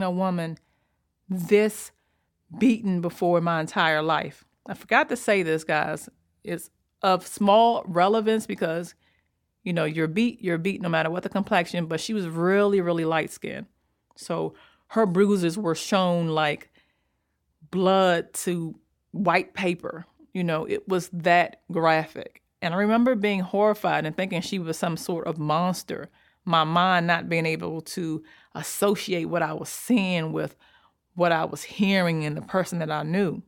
a woman. This beaten before my entire life, I forgot to say this, guys. It's of small relevance because you know you're beat you're beat no matter what the complexion, but she was really, really light skinned, so her bruises were shown like blood to white paper, you know it was that graphic, and I remember being horrified and thinking she was some sort of monster, my mind not being able to associate what I was seeing with. What I was hearing in the person that I knew.